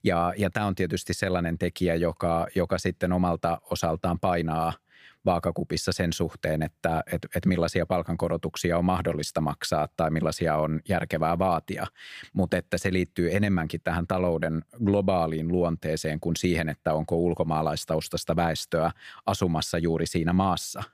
Ja, ja Tämä on tietysti sellainen tekijä, joka, joka sitten omalta osaltaan painaa vaakakupissa sen suhteen, että et, et millaisia palkankorotuksia on mahdollista maksaa tai millaisia on järkevää vaatia, mutta että se liittyy enemmänkin tähän talouden globaaliin luonteeseen kuin siihen, että onko ulkomaalaistaustasta väestöä asumassa juuri siinä maassa,